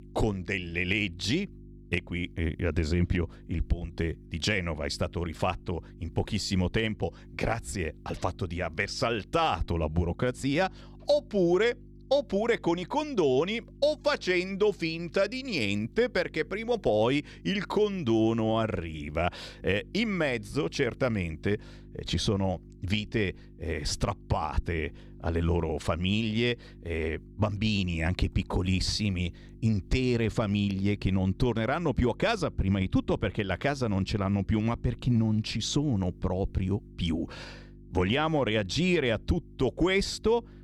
con delle leggi. E qui eh, ad esempio il ponte di Genova è stato rifatto in pochissimo tempo grazie al fatto di aver saltato la burocrazia, oppure, oppure con i condoni o facendo finta di niente perché prima o poi il condono arriva. Eh, in mezzo certamente eh, ci sono vite eh, strappate alle loro famiglie, eh, bambini anche piccolissimi, intere famiglie che non torneranno più a casa, prima di tutto perché la casa non ce l'hanno più, ma perché non ci sono proprio più. Vogliamo reagire a tutto questo?